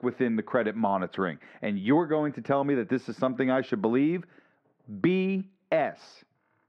within the credit monitoring. And you're going to tell me that this is something I should believe? BS.